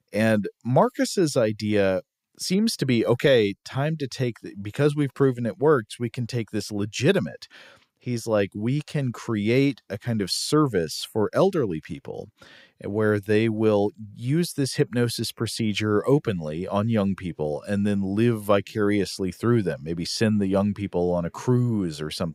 And Marcus's idea Seems to be okay. Time to take the, because we've proven it works. We can take this legitimate. He's like, we can create a kind of service for elderly people where they will use this hypnosis procedure openly on young people and then live vicariously through them. Maybe send the young people on a cruise or